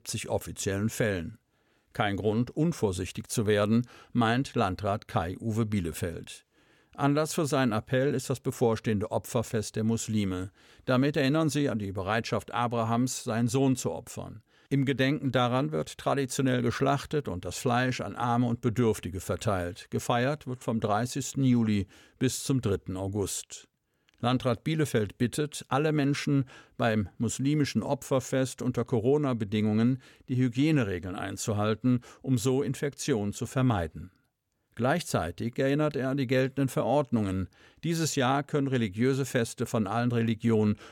offiziellen Fällen. Kein Grund, unvorsichtig zu werden, meint Landrat Kai-Uwe Bielefeld. Anlass für seinen Appell ist das bevorstehende Opferfest der Muslime. Damit erinnern sie an die Bereitschaft Abrahams, seinen Sohn zu opfern. Im Gedenken daran wird traditionell geschlachtet und das Fleisch an Arme und Bedürftige verteilt. Gefeiert wird vom 30. Juli bis zum 3. August. Landrat Bielefeld bittet, alle Menschen beim muslimischen Opferfest unter Corona-Bedingungen die Hygieneregeln einzuhalten, um so Infektionen zu vermeiden. Gleichzeitig erinnert er an die geltenden Verordnungen. Dieses Jahr können religiöse Feste von allen Religionen